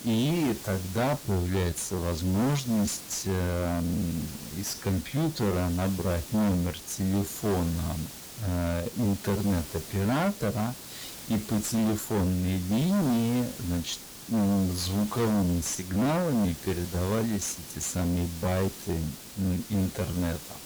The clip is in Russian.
и тогда появляется возможность из компьютера набрать номер телефона интернет-оператора, и по телефонной линии значит звуковыми сигналами передавались эти самые байты интернета.